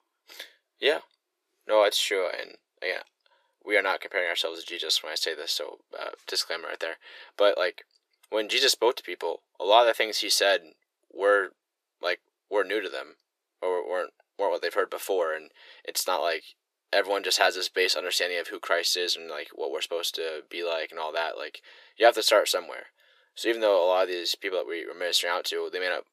Yeah. No, it's true. And yeah, we are not comparing ourselves to Jesus when I say this. So uh, disclaimer right there. But like when Jesus spoke to people, a lot of the things he said were like, were new to them or weren't what they've heard before and it's not like everyone just has this base understanding of who christ is and like what we're supposed to be like and all that like you have to start somewhere so even though a lot of these people that we we're ministering out to they may not